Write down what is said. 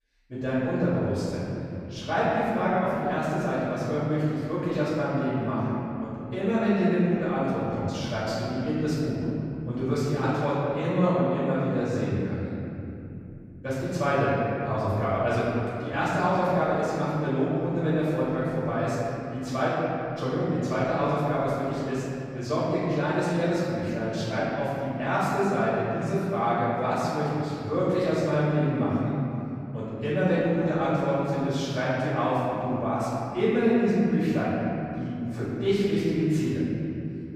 mit deinem Unterbewusstsein. Schreib die Frage auf die erste Seite, was möchte ich wirklich aus meinem Leben machen? Und immer, wenn dir eine gute Antwort kommt, schreibst du die in das Buch. Und du wirst die Antworten immer und immer wieder sehen können. Das ist die zweite Hausaufgabe. Also, die erste Hausaufgabe ist, macht eine Lobrunde, wenn der Vortrag vorbei ist. Die, zweit, Entschuldigung, die zweite Hausaufgabe für dich ist, besorg dir ein kleines leeres Büchlein, schreib auf die erste Seite diese Frage, was möchte ich wirklich aus meinem Leben machen? Und immer, wenn du gute Antworten findest, schreib die auf und du warst immer in diesem Büchlein die für dich wichtigen Ziele.